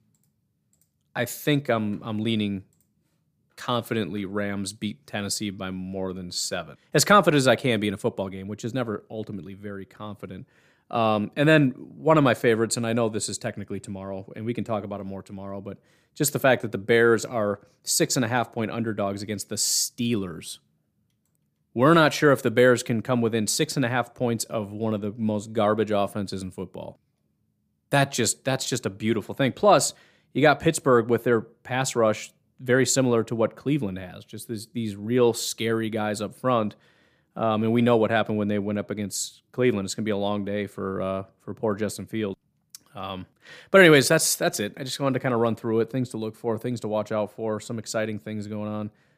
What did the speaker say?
i think i'm i'm leaning confidently rams beat tennessee by more than seven as confident as i can be in a football game which is never ultimately very confident um, and then one of my favorites and i know this is technically tomorrow and we can talk about it more tomorrow but just the fact that the Bears are six and a half point underdogs against the Steelers. We're not sure if the Bears can come within six and a half points of one of the most garbage offenses in football. That just that's just a beautiful thing. Plus, you got Pittsburgh with their pass rush, very similar to what Cleveland has. Just these, these real scary guys up front, um, and we know what happened when they went up against Cleveland. It's gonna be a long day for uh, for poor Justin Fields. Um, but anyways that's that's it i just wanted to kind of run through it things to look for things to watch out for some exciting things going on